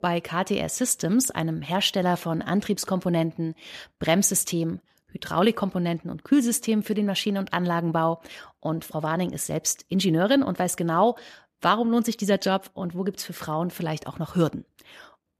bei KTR Systems, einem Hersteller von Antriebskomponenten, Bremssystem, Hydraulikkomponenten und Kühlsystemen für den Maschinen- und Anlagenbau. Und Frau Warning ist selbst Ingenieurin und weiß genau, warum lohnt sich dieser Job und wo gibt es für Frauen vielleicht auch noch Hürden.